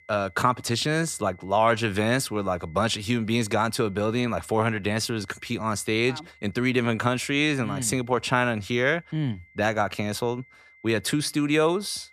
competitions like large events where like a bunch of human beings got into a building like 400 dancers compete on stage wow. in three different countries and mm-hmm. like singapore china and here mm-hmm. that got canceled we had two studios